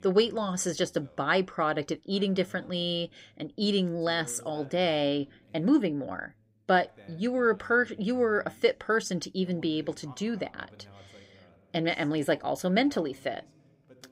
The weight loss is just a byproduct of eating differently and eating less all day and moving more. But you were a perf- you were a fit person to even be able to do that. And Emily's like, also mentally fit.